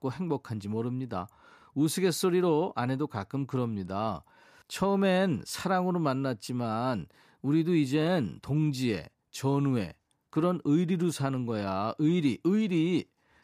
행복한지 모릅니다. 우스갯소리로 아내도 가끔 그럽니다. 처음엔 사랑으로 만났지만 우리도 이젠 동지에 전후에, 그런 의리로 사는 거야. 의리, 의리.